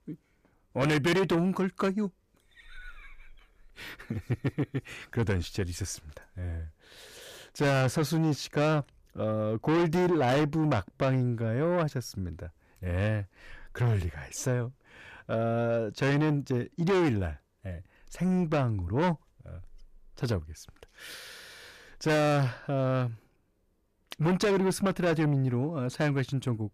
어느 별이 더운 걸까요? 그러던 시절이 있었습니다. 예. 자, 서순희 씨가, 어, 골디 라이브 막방인가요? 하셨습니다. 예, 그럴리가 있어요. 어, 저희는 이제 일요일날, 생방으로 찾아보겠습니다 자 어, 문자 그리고 스마트 라디오 미니로 어, 사용가신 전국